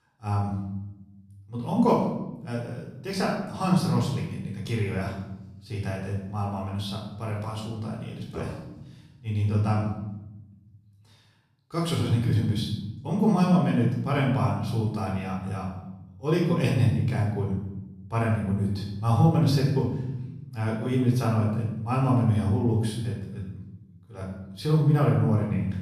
Mutta onko, tiedätkö Hans Roslingin niitä kirjoja siitä, että maailma on menossa parempaan suuntaan ja niin edespäin? Joo. Niin, niin tota, Kaksiosaisen kysymys. Onko maailma mennyt parempaan suuntaan ja, ja oliko ennen ikään kuin paremmin kuin nyt? Mä oon huomannut se, että kun, ää, kun ihmiset sanoo, että, että maailma on mennyt ihan hulluksi, että, että mm. kyllä silloin kun minä olin nuori, niin